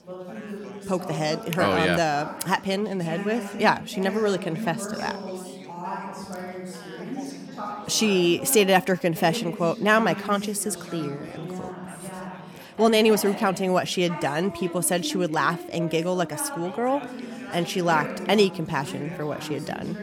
poked the head on oh, yeah. the hat pin in the head with yeah she never really confessed to that she stated after her confession quote now my conscience is clear unquote while Nanny was recounting what she had done, people said she would laugh and giggle like a schoolgirl, and she lacked any compassion for what she had done.